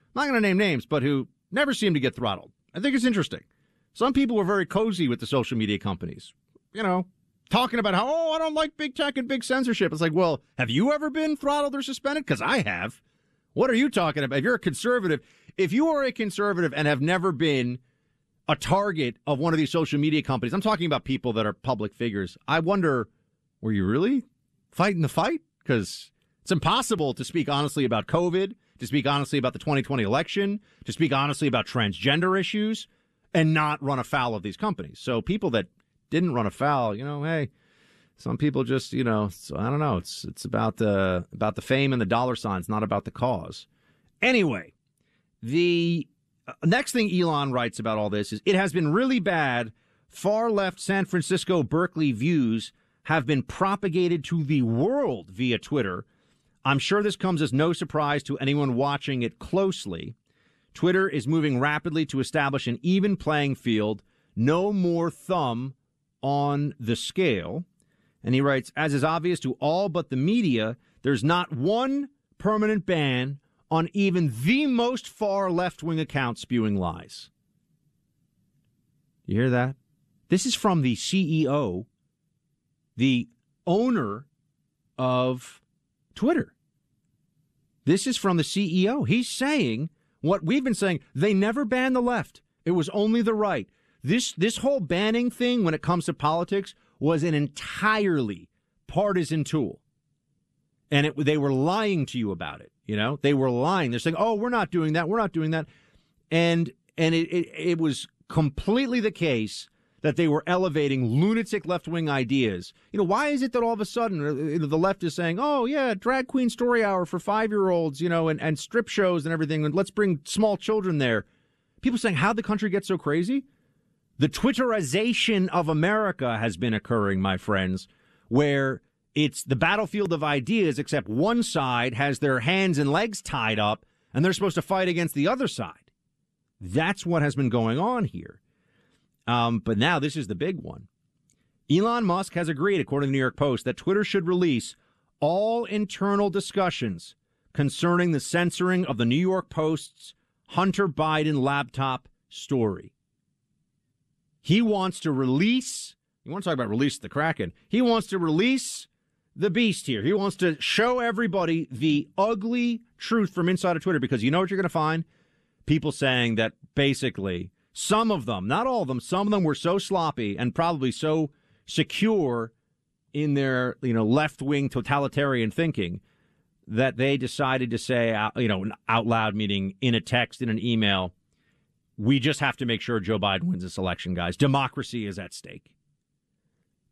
not going to name names, but who never seemed to get throttled. I think it's interesting. Some people were very cozy with the social media companies, you know, talking about how oh I don't like big tech and big censorship. It's like, well, have you ever been throttled or suspended? Because I have. What are you talking about? If you're a conservative. If you are a conservative and have never been a target of one of these social media companies. I'm talking about people that are public figures. I wonder were you really fighting the fight because it's impossible to speak honestly about COVID, to speak honestly about the 2020 election, to speak honestly about transgender issues and not run afoul of these companies. So people that didn't run afoul, you know, hey, some people just, you know, so I don't know, it's it's about the about the fame and the dollar signs, not about the cause. Anyway, the next thing Elon writes about all this is it has been really bad. Far left San Francisco Berkeley views have been propagated to the world via Twitter. I'm sure this comes as no surprise to anyone watching it closely. Twitter is moving rapidly to establish an even playing field. No more thumb on the scale. And he writes as is obvious to all but the media, there's not one permanent ban. On even the most far left wing account spewing lies. You hear that? This is from the CEO, the owner of Twitter. This is from the CEO. He's saying what we've been saying. They never banned the left. It was only the right. This this whole banning thing when it comes to politics was an entirely partisan tool. And it, they were lying to you about it. You know, they were lying. They're saying, oh, we're not doing that. We're not doing that. And and it, it, it was completely the case that they were elevating lunatic left wing ideas. You know, why is it that all of a sudden the left is saying, oh, yeah, drag queen story hour for five year olds, you know, and, and strip shows and everything. And let's bring small children there. People saying how the country gets so crazy. The Twitterization of America has been occurring, my friends, where. It's the battlefield of ideas, except one side has their hands and legs tied up and they're supposed to fight against the other side. That's what has been going on here. Um, but now this is the big one. Elon Musk has agreed, according to the New York Post, that Twitter should release all internal discussions concerning the censoring of the New York Post's Hunter Biden laptop story. He wants to release, you want to talk about release the Kraken? He wants to release. The beast here. He wants to show everybody the ugly truth from inside of Twitter because you know what you're going to find: people saying that basically some of them, not all of them, some of them were so sloppy and probably so secure in their, you know, left wing totalitarian thinking that they decided to say, out, you know, out loud, meaning in a text, in an email, we just have to make sure Joe Biden wins this election, guys. Democracy is at stake.